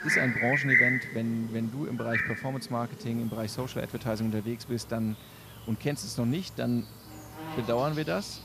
ist ein Branchenevent. Wenn, wenn du im Bereich Performance Marketing, im Bereich Social Advertising unterwegs bist dann, und kennst es noch nicht, dann bedauern wir das